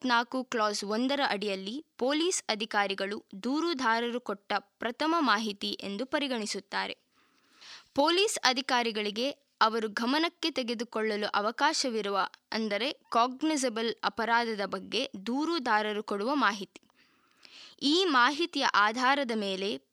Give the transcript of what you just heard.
class ಒಂದರ ಅಡಿಯಲ್ಲಿ police ಅಧಿಕಾರಿಗಳು ದೂರುದಾರರು ಕೊಟ್ಟ ಪ್ರಥಮ ಮಾಹಿತಿ ಎಂದು ಪರಿಗಣಿಸುತ್ತಾರೆ ಪೊಲೀಸ್ ಅಧಿಕಾರಿಗಳಿಗೆ ಅವರು ಗಮನಕ್ಕೆ ತೆಗೆದುಕೊಳ್ಳಲು ಅವಕಾಶವಿರುವ ಅಂದರೆ ಕಾಗ್ನಜೆಬಲ್ ಅಪರಾಧದ ಬಗ್ಗೆ ದೂರುದಾರರು ಕೊಡುವ ಮಾಹಿತಿ ಈ ಮಾಹಿತಿಯ ಆಧಾರದ ಮೇಲೆ